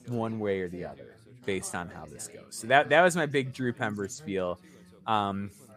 one way or the other based on how this goes so that that was my big drew pember spiel um,